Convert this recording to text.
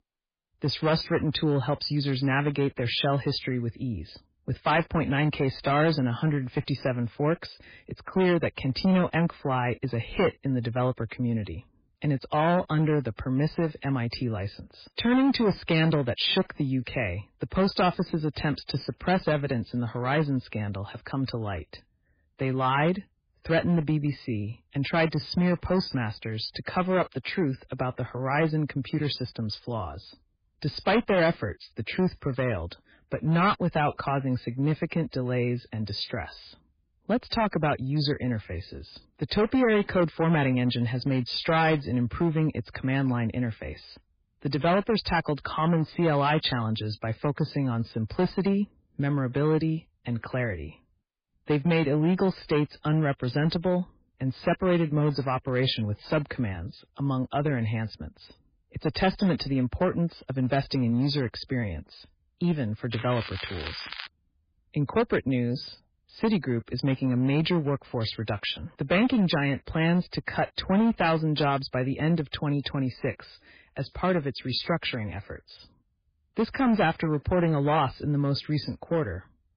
This Rust-written tool helps users navigate their shell history with ease. With 5.9k stars and 157 forks, it's clear that Cantino Enkfly is a hit in the developer community, and it's all under the permissive MIT license. Turning to a scandal that shook the UK, the Post Office's attempts to suppress evidence in the Horizon scandal have come to light. They lied Threatened the BBC and tried to smear Postmasters to cover up the truth about the Horizon computer system's flaws. Despite their efforts, the truth prevailed, but not without causing significant delays and distress. Let's talk about user interfaces. The Topiary Code Formatting Engine has made strides in improving its command line interface. The developers tackled common CLI challenges by focusing on simplicity, memorability, and clarity. They've made illegal states unrepresentable and separated modes of operation with subcommands, among other enhancements. It's a testament to the importance of investing in user experience, even for developer tools. In corporate news, Citigroup is making a major workforce reduction. The banking giant plans to cut 20,000 jobs by the end of 2026 as part of its restructuring efforts. This comes after reporting a loss in the most recent quarter